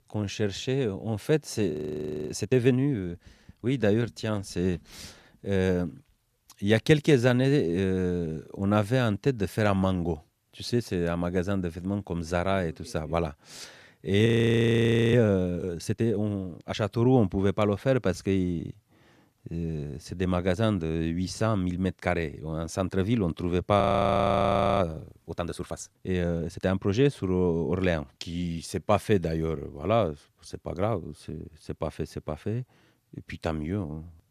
qu'on cherchait. En fait, c'est, c'était venu. Oui, d'ailleurs, tiens, c'est. Il euh, y a quelques années, euh, on avait en tête de faire un mango. Tu sais, c'est un magasin de vêtements comme Zara et oui. tout ça, voilà. Et euh, c'était... On, à Châteauroux, on ne pouvait pas le faire parce que il, euh, c'est des magasins de 800-1000 m2. En centre-ville, on ne trouvait pas autant de surface. Et euh, c'était un projet sur Orléans, qui s'est pas fait d'ailleurs. Voilà, ce n'est pas grave, ce n'est pas fait, ce n'est pas fait. Et puis, tant mieux hein.